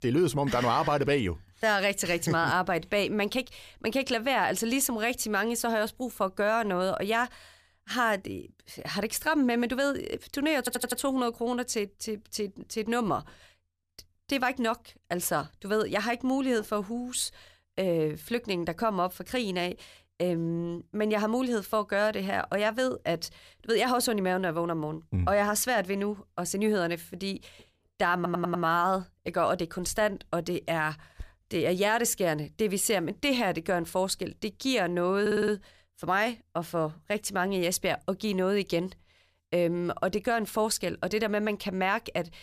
det lyder som om, der er noget arbejde bag jo. Der er rigtig, rigtig meget arbejde bag. Man kan, ikke, man kan ikke lade være. Altså ligesom rigtig mange, så har jeg også brug for at gøre noget. Og jeg har det, jeg har det ekstremt med, men du ved, du 200 kroner til, til, til, til, et nummer. Det var ikke nok. Altså, du ved, jeg har ikke mulighed for at huse øh, flygtningen, der kommer op for krigen af. Øh, men jeg har mulighed for at gøre det her, og jeg ved, at... Du ved, jeg har også ondt i maven, når jeg vågner om morgenen, mm. og jeg har svært ved nu at se nyhederne, fordi der er meget, ikke? og det er konstant, og det er det er hjerteskærende, det vi ser, men det her, det gør en forskel. Det giver noget for mig og for rigtig mange af Esbjerg at give noget igen. Um, og det gør en forskel, og det der med, at man kan mærke, at